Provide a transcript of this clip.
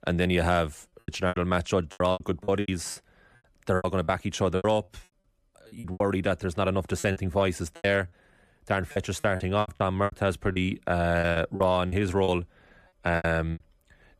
and then you have Richard Arnold, Matuidi. They're all good buddies. They're all going to back each other up. You'd worry that there's not enough dissenting voices there. Darren Fletcher starting off. John Murtha is pretty uh, raw in his role. Um,